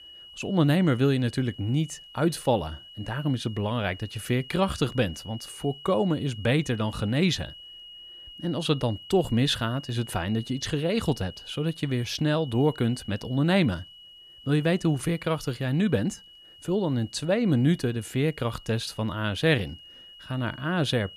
Als ondernemer wil je natuurlijk niet uitvallen. En daarom is het belangrijk dat je veerkrachtig bent. Want voorkomen is beter dan genezen. En als het dan toch misgaat, is het fijn dat je iets geregeld hebt. Zodat je weer snel door kunt met ondernemen. Wil je weten hoe veerkrachtig jij nu bent? Vul dan in twee minuten de veerkrachttest van ASR in. Ga naar